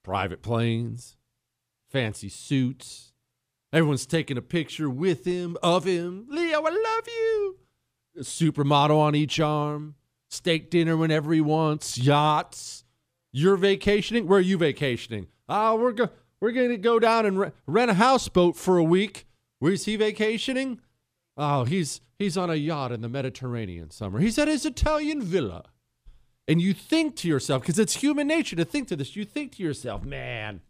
Private planes, fancy suits. Everyone's taking a picture with him, of him. Leo, I love you. Supermodel on each arm. Steak dinner whenever he wants. Yachts. You're vacationing? Where are you vacationing? Oh, we're going we're to go down and re- rent a houseboat for a week. Where is he vacationing? Oh, he's, he's on a yacht in the Mediterranean summer. He's at his Italian villa and you think to yourself because it's human nature to think to this you think to yourself man